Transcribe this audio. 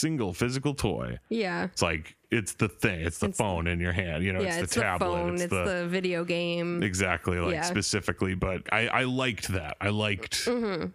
physical toy yeah it's like it's the thing it's the it's, phone in your hand you know yeah, it's, it's the, the tablet phone. it's, it's the, the video game exactly like yeah. specifically but i i liked that i liked mm-hmm.